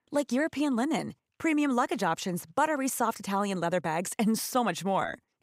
like European linen, premium luggage options, buttery soft Italian leather bags, and so much more.